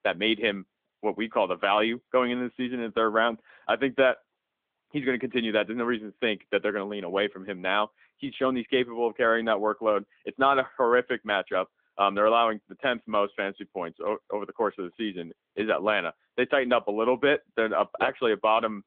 that made him what we call the value going into the season in the third round. I think that he's going to continue that. There's no reason to think that they're going to lean away from him now. He's shown he's capable of carrying that workload. It's not a horrific matchup. Um, they're allowing the 10th most fantasy points o- over the course of the season is Atlanta. They tightened up a little bit. They're up yeah. actually a bottom